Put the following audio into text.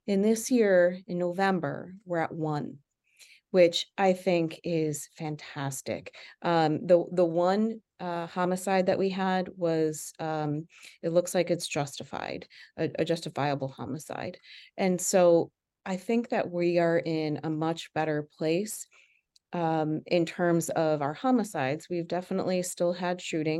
And this year in November, we're at one, which I think is fantastic. Um, the, the one uh, homicide that we had was, um, it looks like it's justified, a, a justifiable homicide. And so, I think that we are in a much better place. Um, in terms of our homicides we've definitely still had